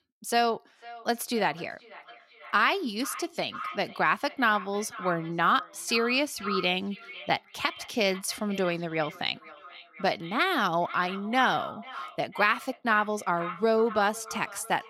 So, let's do that here. I used to think that graphic novels were not serious reading that kept kids from doing the real thing. But now I know that graphic novels are robust texts that